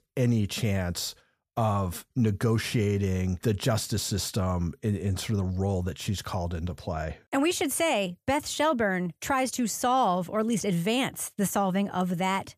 any chance of negotiating the justice system in, in sort of the role that she's called into play and we should say beth shelburne tries to solve or at least advance the solving of that